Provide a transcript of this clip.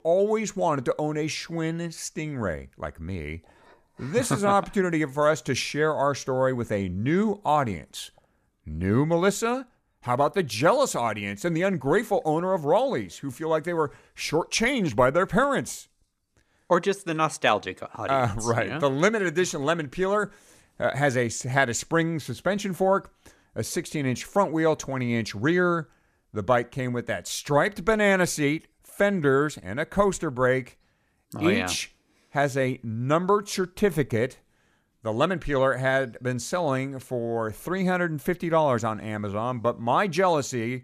always wanted to own a Schwinn Stingray, like me. This is an opportunity for us to share our story with a new audience. New Melissa, how about the jealous audience and the ungrateful owner of Raleighs who feel like they were shortchanged by their parents, or just the nostalgic audience? Uh, right. Yeah? The limited edition lemon peeler uh, has a had a spring suspension fork, a 16 inch front wheel, 20 inch rear. The bike came with that striped banana seat, fenders, and a coaster brake. Oh, Each yeah. has a numbered certificate. The lemon peeler had been selling for $350 on Amazon, but my jealousy,